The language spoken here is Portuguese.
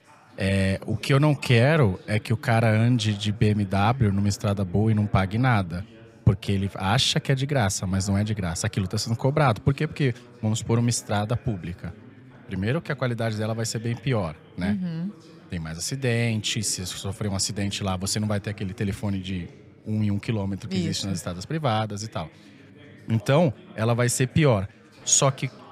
é, o que eu não quero é que o cara ande de BMW numa estrada boa e não pague nada. Porque ele acha que é de graça, mas não é de graça. Aquilo está sendo cobrado. Por quê? Porque, vamos pôr uma estrada pública. Primeiro que a qualidade dela vai ser bem pior, né? Uhum. Tem mais acidentes, se sofrer um acidente lá, você não vai ter aquele telefone de um em um quilômetro que existe Isso. nas estradas privadas e tal. Então, ela vai ser pior. Só que